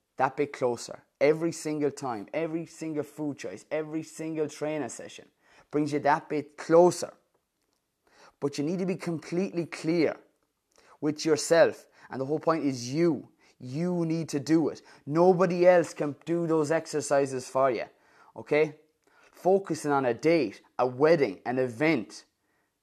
that bit closer every single time every single food choice every single trainer session brings you that bit closer but you need to be completely clear with yourself. And the whole point is you. You need to do it. Nobody else can do those exercises for you. Okay? Focusing on a date, a wedding, an event